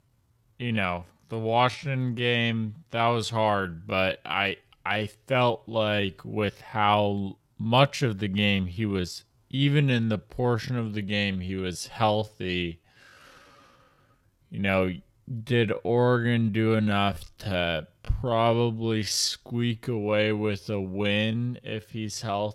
you know the Washington game that was hard, but I, I felt like with how much of the game he was, even in the portion of the game he was healthy, you know, did Oregon do enough to probably squeak away with a win? If he's